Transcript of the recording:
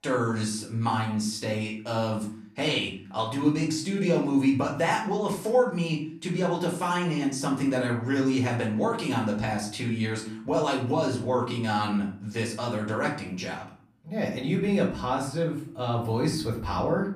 mind state of Hey, I'll do a big studio movie, but that will afford me to be able to finance something that I really have been working on the past two years while I was working on this other directing job. Yeah. And you being a positive uh, voice with power